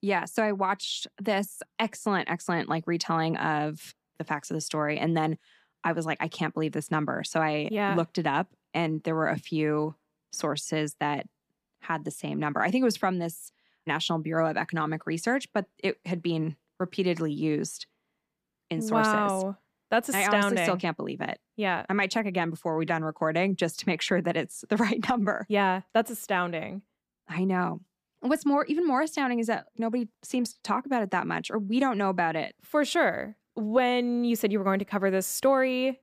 Yeah, so I watched this excellent, excellent like retelling of the facts of the story, and then I was like, I can't believe this number. So I yeah. looked it up, and there were a few sources that had the same number. I think it was from this National Bureau of Economic Research, but it had been repeatedly used in sources. Wow, that's astounding. And I still can't believe it. Yeah, I might check again before we're done recording just to make sure that it's the right number. Yeah, that's astounding. I know. what's more, even more astounding is that nobody seems to talk about it that much, or we don't know about it.: For sure. When you said you were going to cover this story